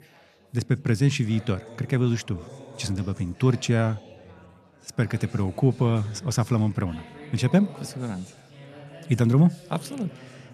despre prezent și viitor. Cred că ai văzut și tu ce se întâmplă prin Turcia sper că te preocupă, o să aflăm împreună. Începem? Cu siguranță. Îi dăm drumul? Absolut.